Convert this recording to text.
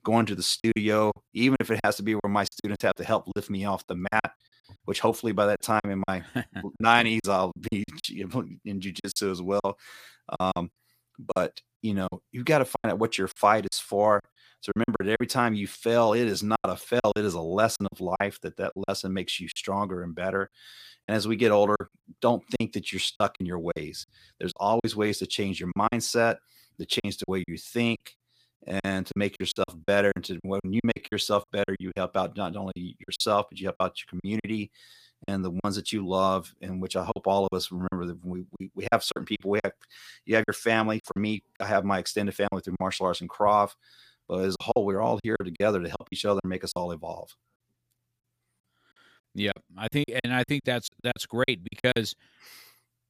going to the studio, even if it has to be where my students have to help lift me off the mat. Which hopefully by that time in my nineties I'll be in jujitsu as well. Um, but you know, you got to find out what your fight is for. So remember that every time you fail, it is not a fail; it is a lesson of life. That that lesson makes you stronger and better. And as we get older, don't think that you're stuck in your ways. There's always ways to change your mindset, to change the way you think, and to make yourself better. And to, when you make yourself better, you help out not only yourself but you help out your community and the ones that you love. And which I hope all of us remember that we we, we have certain people. We have you have your family. For me, I have my extended family through martial arts and Croft. But as a whole, we're all here together to help each other and make us all evolve. Yep. I think and I think that's that's great because